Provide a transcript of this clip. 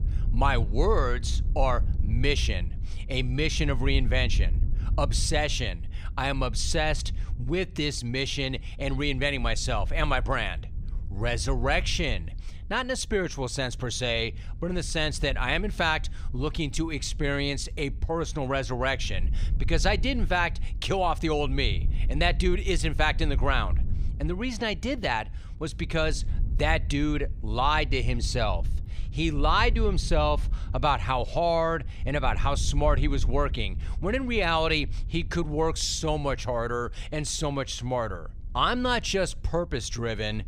My words are mission, a mission of reinvention, obsession. I am obsessed with this mission and reinventing myself and my brand. Resurrection. Not in a spiritual sense per se, but in the sense that I am in fact looking to experience a personal resurrection because I did in fact kill off the old me and that dude is in fact in the ground. And the reason I did that was because that dude lied to himself. He lied to himself about how hard and about how smart he was working when in reality he could work so much harder and so much smarter. I'm not just purpose driven,